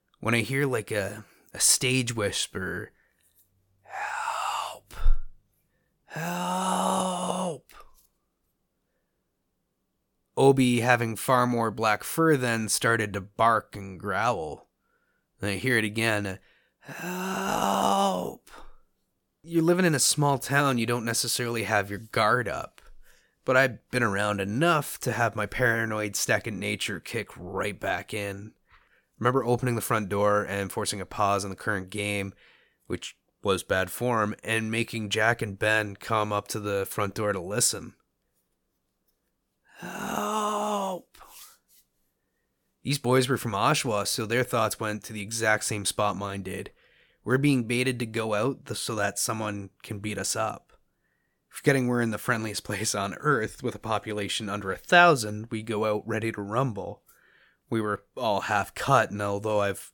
When I hear, like, a, a stage whisper Help! Help! Obi, having far more black fur, then started to bark and growl. And I hear it again. Help! You're living in a small town. You don't necessarily have your guard up, but I've been around enough to have my paranoid second nature kick right back in. I remember opening the front door and forcing a pause in the current game, which was bad form, and making Jack and Ben come up to the front door to listen. Help! These boys were from Oshawa, so their thoughts went to the exact same spot mine did. We're being baited to go out so that someone can beat us up. Forgetting we're in the friendliest place on Earth, with a population under a thousand, we go out ready to rumble. We were all half cut, and although I've